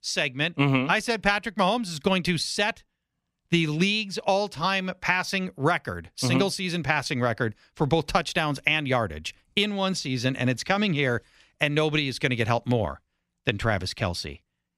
segment, mm-hmm. i said patrick mahomes is going to set the league's all-time passing record, single-season mm-hmm. passing record, for both touchdowns and yardage, in one season. and it's coming here. and nobody is going to get help more than travis kelsey